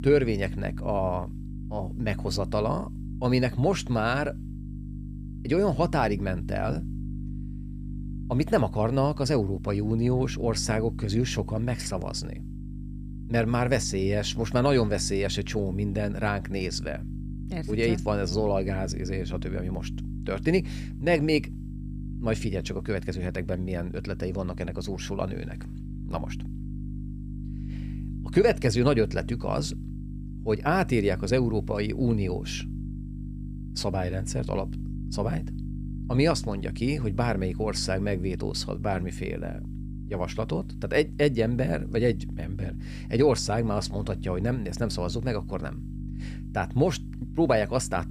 törvényeknek a, a meghozatala, aminek most már egy olyan határig ment el, amit nem akarnak az Európai Uniós országok közül sokan megszavazni. Mert már veszélyes, most már nagyon veszélyes egy csomó minden ránk nézve. Értel. Ugye itt van ez az olajgáz, ez és a többi, ami most történik. Meg még, majd figyelj csak a következő hetekben, milyen ötletei vannak ennek az Ursula nőnek. Na most. A következő nagy ötletük az, hogy átírják az Európai Uniós szabályrendszert, alapszabályt, ami azt mondja ki, hogy bármelyik ország megvétózhat bármiféle javaslatot, tehát egy, egy ember, vagy egy ember, egy ország már azt mondhatja, hogy nem, ezt nem szavazzuk meg, akkor nem. Tehát most próbálják azt